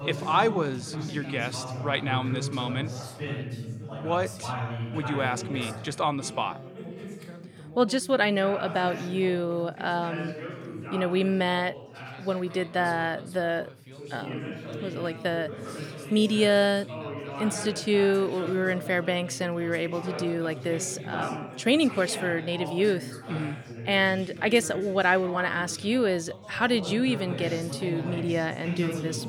if i was your guest right now in this moment what would you ask me just on the spot well just what i know about you um, you know we met when we did the the um, was it like the media institute we were in fairbanks and we were able to do like this um, training course for native youth mm-hmm. And I guess what I would want to ask you is how did you even get into media and doing this